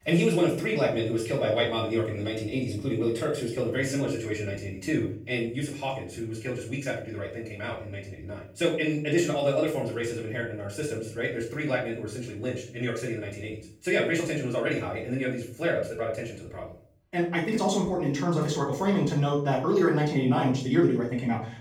And he was one of three black men who was killed by a white mob in New York in the 1980s, including Willie Turks, who was killed in a very similar situation in 1982, and Yusuf Hawkins, who was killed just weeks after Do the Right Thing came out in 1989. So, in addition to all the other forms of racism inherent in our systems, right, there's three black men who were essentially lynched in New York City in the 1980s. So, yeah, racial tension was already high. And then you have these flare ups that brought attention to the problem. And I think it's also important in terms of historical framing to note that earlier in 1989, which is the year the Do the Right thing came out,